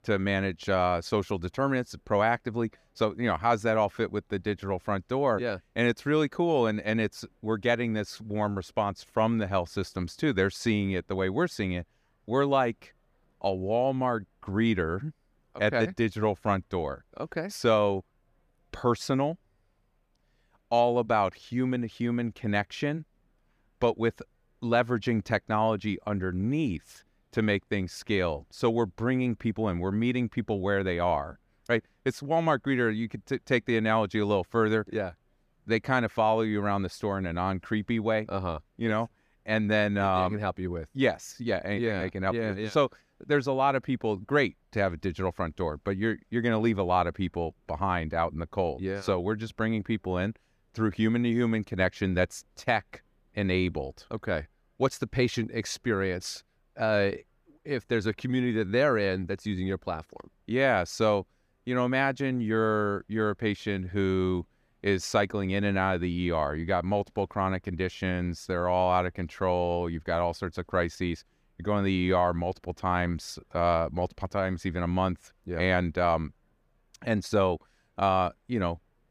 to manage uh, social determinants proactively so you know how's that all fit with the digital front door yeah. and it's really cool and and it's we're getting this warm response from the health systems too they're seeing it the way we're seeing it we're like a walmart greeter okay. at the digital front door okay so personal all about human human connection but with leveraging technology underneath to make things scale, so we're bringing people in. We're meeting people where they are. Right? It's Walmart greeter. You could t- take the analogy a little further. Yeah, they kind of follow you around the store in a non creepy way. Uh huh. You know, and then um, and they can help you with. Yes. Yeah. And, yeah. And they can help yeah, you. Yeah. So there's a lot of people. Great to have a digital front door, but you're you're going to leave a lot of people behind out in the cold. Yeah. So we're just bringing people in through human to human connection that's tech enabled. Okay. What's the patient experience? Uh, if there's a community that they're in that's using your platform. yeah so you know imagine you're you're a patient who is cycling in and out of the ER. you got multiple chronic conditions, they're all out of control, you've got all sorts of crises. you're going to the ER multiple times uh, multiple times even a month yeah. and um, and so uh, you know